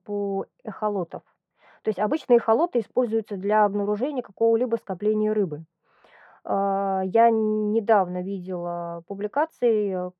эхолотов. То есть обычные эхолоты используются для обнаружения какого-либо скопления рыбы. Я недавно видела публикации